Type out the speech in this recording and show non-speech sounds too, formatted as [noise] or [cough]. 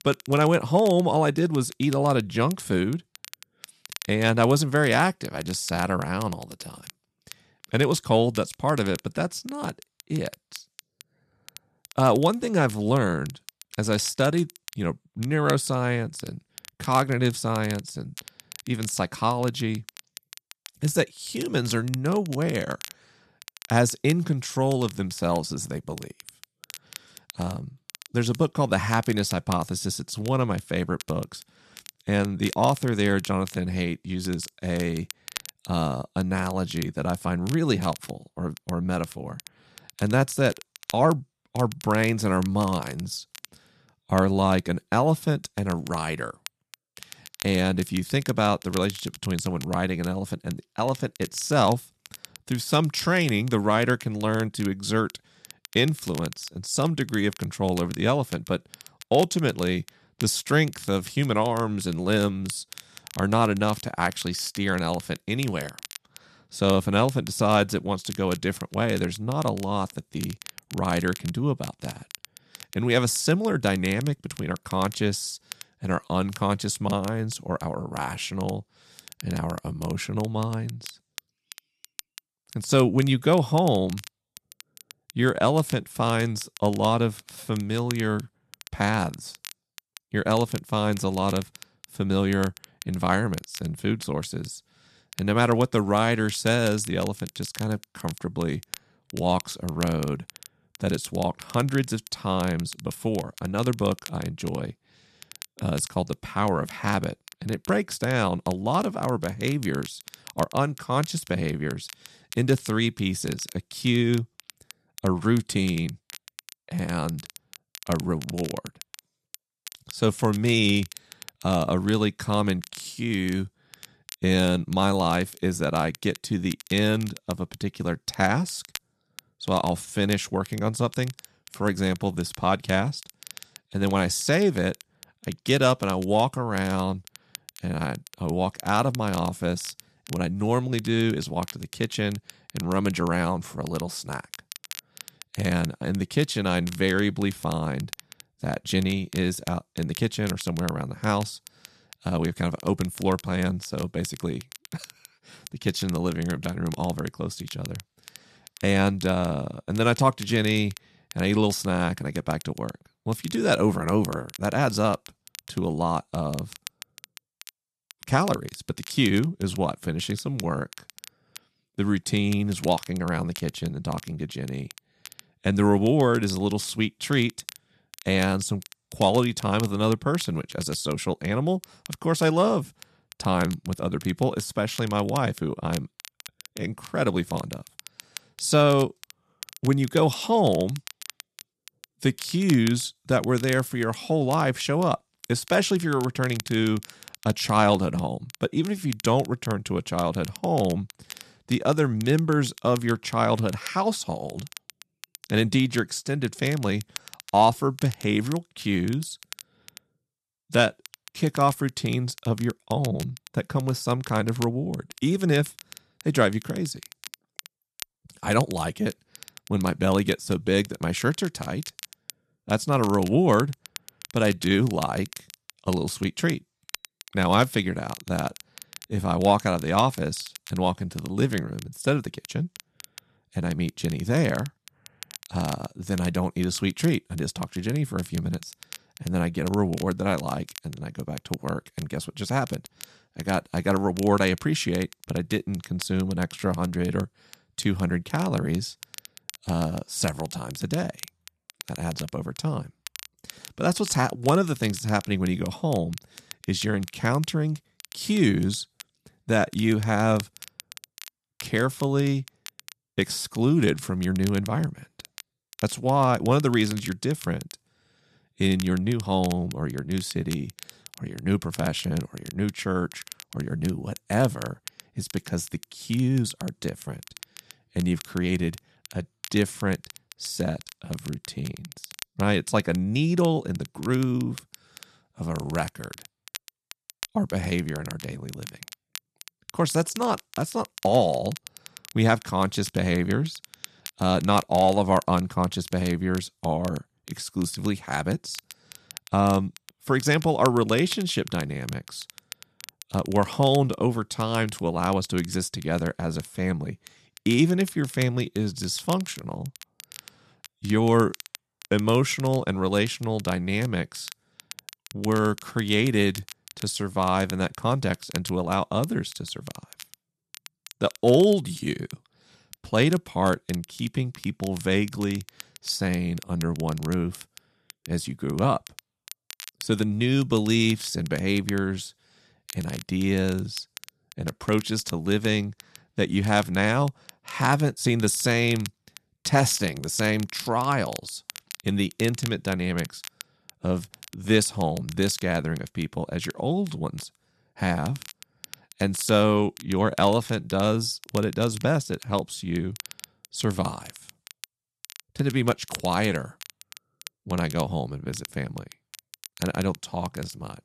but when i went home all i did was eat a lot of junk food and i wasn't very active i just sat around all the time and it was cold that's part of it but that's not it uh, one thing i've learned as i studied you know neuroscience and cognitive science and even psychology is that humans are nowhere as in control of themselves as they believe. Um, there's a book called The Happiness Hypothesis. It's one of my favorite books. And the author there, Jonathan Haidt, uses an uh, analogy that I find really helpful or, or a metaphor. And that's that our, our brains and our minds are like an elephant and a rider. And if you think about the relationship between someone riding an elephant and the elephant itself, through some training, the rider can learn to exert influence and some degree of control over the elephant. But ultimately, the strength of human arms and limbs are not enough to actually steer an elephant anywhere. So if an elephant decides it wants to go a different way, there's not a lot that the rider can do about that. And we have a similar dynamic between our conscious. And our unconscious minds, or our rational and our emotional minds. And so, when you go home, your elephant finds a lot of familiar paths. Your elephant finds a lot of familiar environments and food sources. And no matter what the rider says, the elephant just kind of comfortably walks a road that it's walked hundreds of times before. Another book I enjoy. Uh, it's called the power of habit. And it breaks down a lot of our behaviors, our unconscious behaviors, into three pieces a cue, a routine, and a reward. So for me, uh, a really common cue in my life is that I get to the end of a particular task. So I'll finish working on something, for example, this podcast. And then when I save it, i get up and i walk around and i, I walk out of my office. and what i normally do is walk to the kitchen and rummage around for a little snack. and in the kitchen i invariably find that jenny is out in the kitchen or somewhere around the house. Uh, we have kind of an open floor plan. so basically [laughs] the kitchen, the living room, dining room, all very close to each other. And uh, and then i talk to jenny and i eat a little snack and i get back to work. well, if you do that over and over, that adds up. To a lot of calories. But the cue is what? Finishing some work. The routine is walking around the kitchen and talking to Jenny. And the reward is a little sweet treat and some quality time with another person, which, as a social animal, of course, I love time with other people, especially my wife, who I'm incredibly fond of. So when you go home, the cues that were there for your whole life show up. Especially if you're returning to a childhood home. But even if you don't return to a childhood home, the other members of your childhood household and indeed your extended family offer behavioral cues that kick off routines of your own that come with some kind of reward, even if they drive you crazy. I don't like it when my belly gets so big that my shirts are tight. That's not a reward. But I do like a little sweet treat. Now I've figured out that if I walk out of the office and walk into the living room instead of the kitchen, and I meet Jenny there, uh, then I don't eat a sweet treat. I just talk to Jenny for a few minutes, and then I get a reward that I like, and then I go back to work. And guess what just happened? I got I got a reward I appreciate, but I didn't consume an extra hundred or two hundred calories uh, several times a day. That adds up over time. But that's what's ha- one of the things that's happening when you go home, is you're encountering cues that you have carefully excluded from your new environment. That's why one of the reasons you're different in your new home or your new city or your new profession or your new church or your new whatever is because the cues are different, and you've created a different set of routines. Right? it's like a needle in the groove of a record. Our behavior in our daily living, of course, that's not that's not all. We have conscious behaviors. Uh, not all of our unconscious behaviors are exclusively habits. Um, for example, our relationship dynamics uh, were honed over time to allow us to exist together as a family. Even if your family is dysfunctional, your Emotional and relational dynamics were created to survive in that context and to allow others to survive. The old you played a part in keeping people vaguely sane under one roof as you grew up. So the new beliefs and behaviors and ideas and approaches to living that you have now haven't seen the same testing, the same trials in the intimate dynamics of this home this gathering of people as your old ones have and so your elephant does what it does best it helps you survive I tend to be much quieter when i go home and visit family and i don't talk as